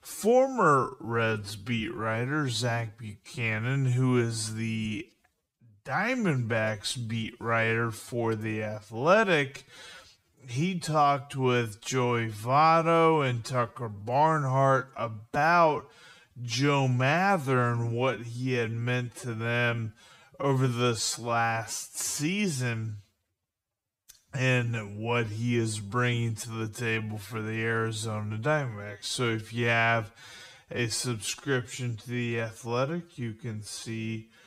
former Reds beat writer Zach Buchanan, who is the Diamondbacks beat writer for The Athletic. He talked with Joey Votto and Tucker Barnhart about Joe Mather and what he had meant to them over this last season. And what he is bringing to the table for the Arizona Dynamax. So, if you have a subscription to The Athletic, you can see